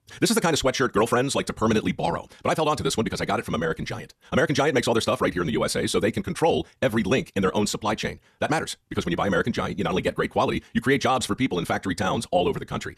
This is the kind of sweatshirt girlfriends like to permanently borrow, but I've held on to this one because I got it from American Giant. American Giant makes all their stuff right here in the USA so they can control every link in their own supply chain that matters because when you buy american giant you not only get great quality you create jobs for people in factory towns all over the country